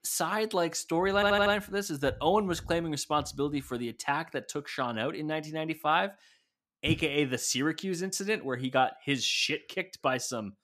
side like storyline for this is that Owen was claiming responsibility for the attack that took Shawn out in 1995. A.K.A. the Syracuse incident, where he got his shit kicked by some